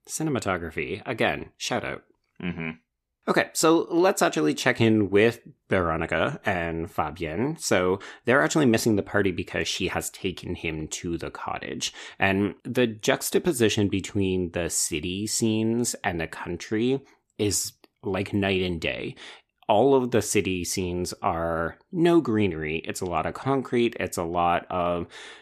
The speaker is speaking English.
cinematography again, shout out. Mm-hmm. Okay, so let's actually check in with Veronica and Fabian. So they're actually missing the party because she has taken him to the cottage. And the juxtaposition between the city scenes and the country is like night and day. All of the city scenes are no greenery. It's a lot of concrete. It's a lot of,